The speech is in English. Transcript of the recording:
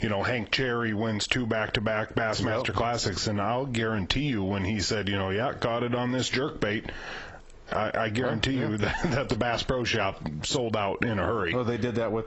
you know, Hank Cherry wins two back to back Bassmaster yep. Classics, and I'll guarantee you, when he said, you know, yeah, caught it on this jerk bait. I, I guarantee well, yeah. you that, that the Bass Pro Shop sold out in a hurry. Oh, they did that